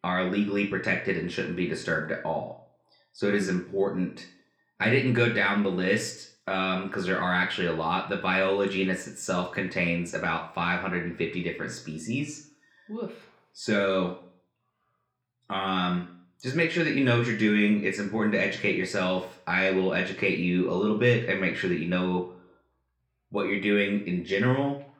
are legally protected and shouldn't be disturbed at all. So mm. it is important. I didn't go down the list because um, there are actually a lot. The Viola genus itself contains about 550 different species. Woof. So, um, just make sure that you know what you're doing it's important to educate yourself i will educate you a little bit and make sure that you know what you're doing in general